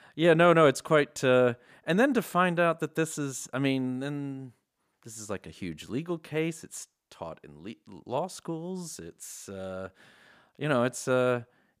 yeah, no, no, it's quite, uh, and then to find out that this is, I mean, then this is like a huge legal case. It's taught in le- law schools. It's, uh, you know, it's, uh,